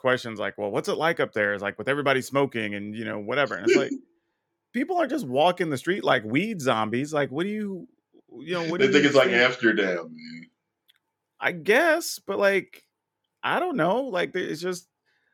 like, "Well, what's it like up there? Is like with everybody smoking and you know whatever?" And it's like people are just walking the street like weed zombies. Like, what do you you know? what They do think you it's like Amsterdam, I guess, but like I don't know. Like it's just